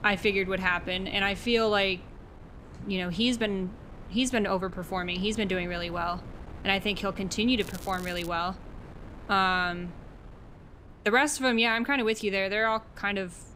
I figured would happen and I feel like you know, he's been he's been overperforming. He's been doing really well and I think he'll continue to perform really well. Um the rest of them, yeah, I'm kind of with you there. They're all kind of